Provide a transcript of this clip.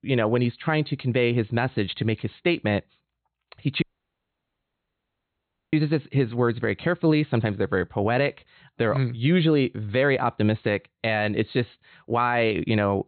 you know, when he's trying to convey his message to make his statement, he chooses his, his words very carefully. Sometimes they're very poetic. They're mm-hmm. usually very optimistic. And it's just why, you know,